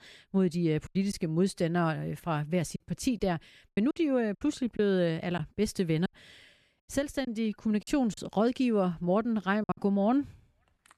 mod de politiske modstandere fra hver sit parti der. Men nu er de jo pludselig blevet allerbedste venner. Selvstændig kommunikationsrådgiver Morten Reimer, godmorgen.